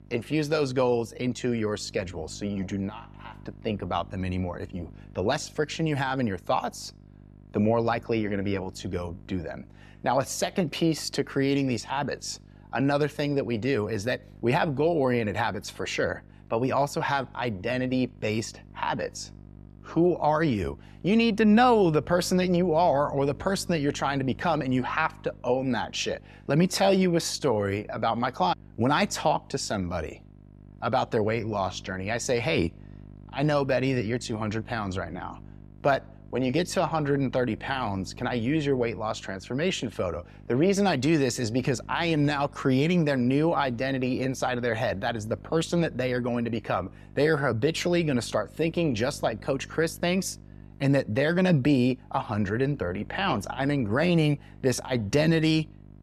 Infuse those goals into your schedule so you do not have to think about them anymore. If you, the less friction you have in your thoughts, the more likely you're going to be able to go do them. Now, a second piece to creating these habits. Another thing that we do is that we have goal oriented habits for sure, but we also have identity based habits. Who are you? You need to know the person that you are or the person that you're trying to become, and you have to own that shit. Let me tell you a story about my client. When I talk to somebody about their weight loss journey, I say, Hey, I know, Betty, that you're 200 pounds right now, but when you get to 130 pounds, can I use your weight loss transformation photo? The reason I do this is because I am now creating their new identity inside of their head. That is the person that they are going to become. They are habitually going to start thinking just like Coach Chris thinks and that they're going to be 130 pounds. I'm ingraining this identity